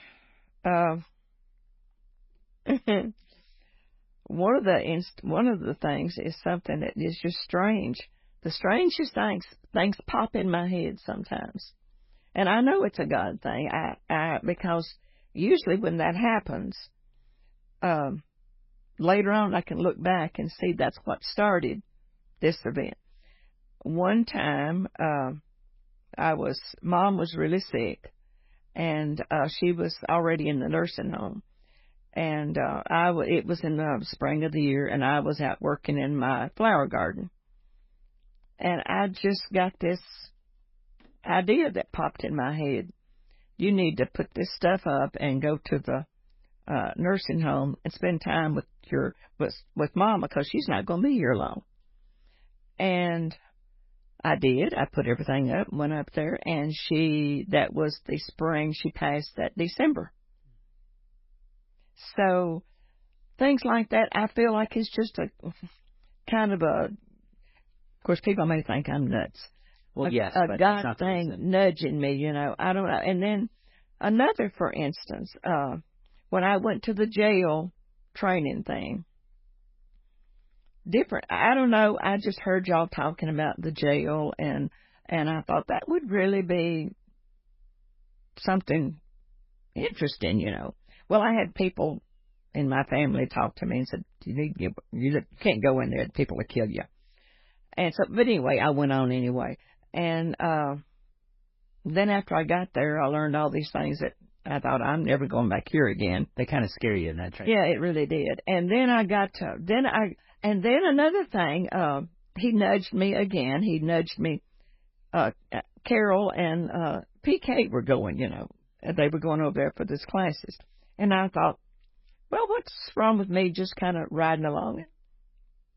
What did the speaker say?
Um uh, one of the inst- one of the things is something that is just strange. The strangest things, things pop in my head sometimes. And I know it's a God thing. I I because usually when that happens, um later on I can look back and see that's what started this event. One time, uh, I was mom was really sick, and uh, she was already in the nursing home. And uh, I it was in the spring of the year, and I was out working in my flower garden. And I just got this idea that popped in my head: you need to put this stuff up and go to the uh, nursing home and spend time with your with with mom because she's not going to be here long. And I did. I put everything up. Went up there, and she—that was the spring. She passed that December. So, things like that. I feel like it's just a kind of a. Of course, people may think I'm nuts. Well, yes, a, a but god that's not the thing reason. nudging me. You know, I don't know. And then another, for instance, uh, when I went to the jail training thing. Different. I don't know. I just heard y'all talking about the jail, and and I thought that would really be something interesting, you know. Well, I had people in my family talk to me and said, You need, you, you can't go in there, people will kill you. And so, but anyway, I went on anyway. And uh, then after I got there, I learned all these things that I thought I'm never going back here again. They kind of scare you in that train. Yeah, it really did. And then I got to, then I, and then another thing, uh, he nudged me again. He nudged me. Uh, Carol and uh, PK were going, you know, they were going over there for this classes. And I thought, well, what's wrong with me just kind of riding along and